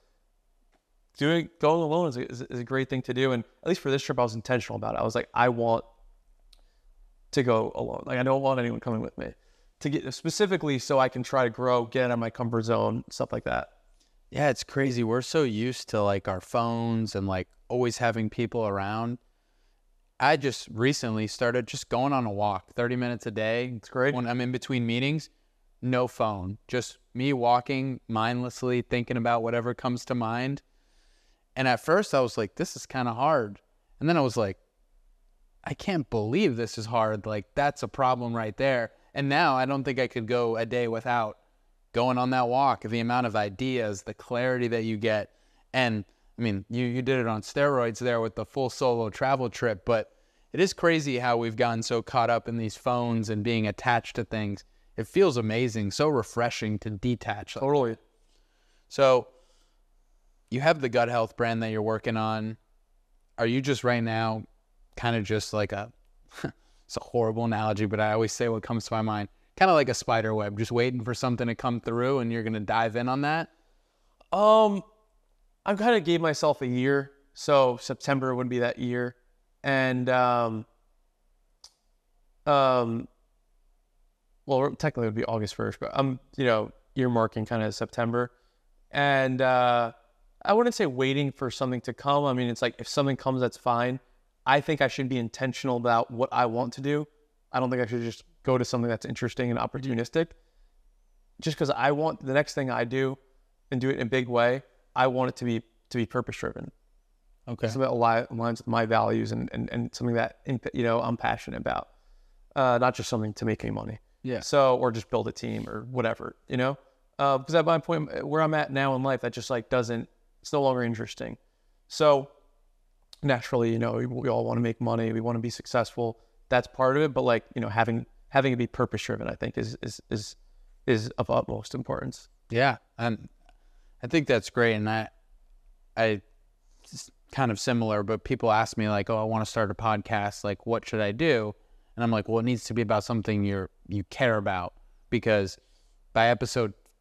Doing going alone is a, is a great thing to do, and at least for this trip, I was intentional about. it I was like, I want to go alone. Like, I don't want anyone coming with me to get specifically so I can try to grow, get out of my comfort zone, stuff like that. Yeah, it's crazy. We're so used to like our phones and like. Always having people around. I just recently started just going on a walk 30 minutes a day. It's great. When I'm in between meetings, no phone, just me walking mindlessly, thinking about whatever comes to mind. And at first I was like, this is kind of hard. And then I was like, I can't believe this is hard. Like, that's a problem right there. And now I don't think I could go a day without going on that walk, the amount of ideas, the clarity that you get. And I mean, you, you did it on steroids there with the full solo travel trip, but it is crazy how we've gotten so caught up in these phones and being attached to things. It feels amazing, so refreshing to detach. Totally. So you have the gut health brand that you're working on. Are you just right now kind of just like a... It's a horrible analogy, but I always say what comes to my mind. Kind of like a spider web, just waiting for something to come through and you're going to dive in on that? Um i kinda of gave myself a year, so September wouldn't be that year. And um, um well technically it would be August first, but I'm you know, earmarking kind of September. And uh I wouldn't say waiting for something to come. I mean it's like if something comes that's fine. I think I should be intentional about what I want to do. I don't think I should just go to something that's interesting and opportunistic. Just because I want the next thing I do and do it in a big way. I want it to be to be purpose driven. Okay, so that aligns with my values and, and and something that you know I'm passionate about. uh Not just something to make any money. Yeah. So or just build a team or whatever. You know, because uh, at my point where I'm at now in life, that just like doesn't it's no longer interesting. So naturally, you know, we, we all want to make money. We want to be successful. That's part of it. But like you know, having having it be purpose driven, I think is, is is is of utmost importance. Yeah. And. I think that's great and that I, I it's kind of similar but people ask me like oh I want to start a podcast like what should I do and I'm like well it needs to be about something you're you care about because by episode